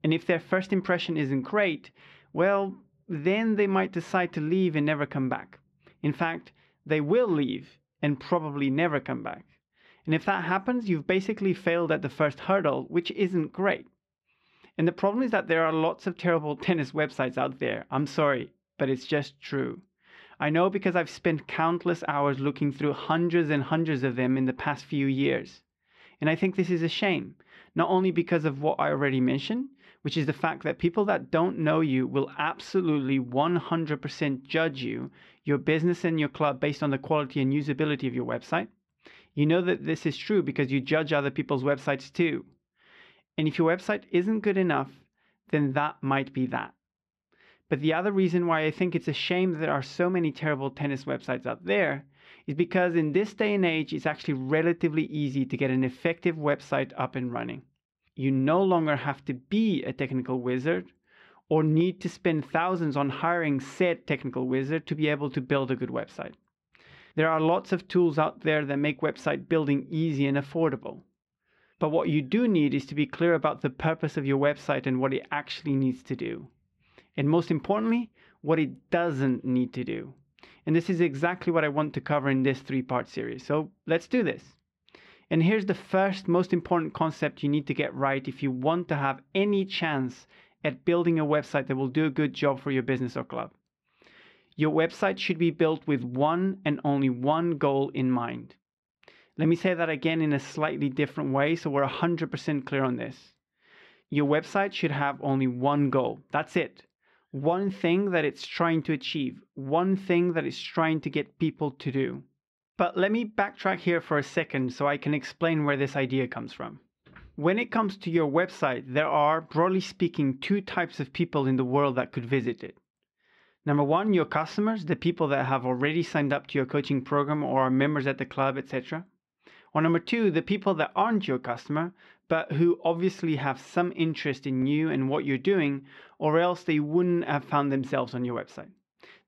And if their first impression isn't great, well, then they might decide to leave and never come back. In fact, they will leave and probably never come back. And if that happens, you've basically failed at the first hurdle, which isn't great. And the problem is that there are lots of terrible tennis websites out there. I'm sorry, but it's just true. I know because I've spent countless hours looking through hundreds and hundreds of them in the past few years. And I think this is a shame, not only because of what I already mentioned, which is the fact that people that don't know you will absolutely 100% judge you, your business and your club based on the quality and usability of your website. You know that this is true because you judge other people's websites too. And if your website isn't good enough, then that might be that. But the other reason why I think it's a shame that there are so many terrible tennis websites out there is because in this day and age, it's actually relatively easy to get an effective website up and running. You no longer have to be a technical wizard or need to spend thousands on hiring said technical wizard to be able to build a good website. There are lots of tools out there that make website building easy and affordable. But what you do need is to be clear about the purpose of your website and what it actually needs to do and most importantly what it doesn't need to do and this is exactly what i want to cover in this three part series so let's do this and here's the first most important concept you need to get right if you want to have any chance at building a website that will do a good job for your business or club your website should be built with one and only one goal in mind let me say that again in a slightly different way so we're 100% clear on this your website should have only one goal that's it one thing that it's trying to achieve one thing that it's trying to get people to do but let me backtrack here for a second so i can explain where this idea comes from when it comes to your website there are broadly speaking two types of people in the world that could visit it number one your customers the people that have already signed up to your coaching program or are members at the club etc or number two, the people that aren't your customer, but who obviously have some interest in you and what you're doing, or else they wouldn't have found themselves on your website.